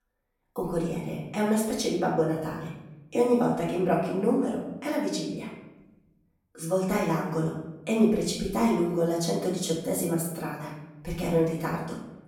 Un corriere è una specie di Babbo Natale, e ogni volta che imbrocchi il numero è la vigilia. Svoltai l'angolo e mi precipitai lungo la 118 strada, perché ero in ritardo